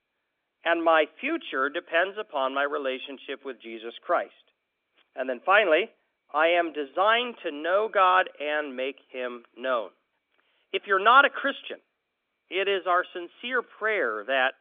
and my future depends upon my relationship with Jesus Christ. And then finally, i am designed to know god and make him known if you're not a christian it is our sincere prayer that